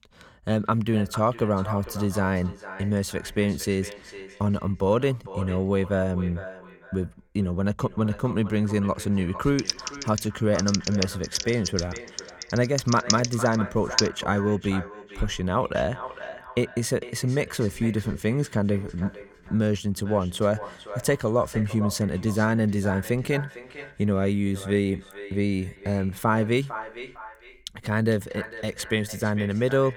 um, I'm doing a talk around how to design immersive experiences on, on boarding, you know with um with you know when a when a company brings in lots of new recruits how to create an immersive experience with that and I guess my, my design approach which I will be pushing out there it is it's a mix of a few different things kind of merged into one so I, I take a lot from human centered design and design thinking you know, I use the, the um, 5e, kind of experience design in the middle,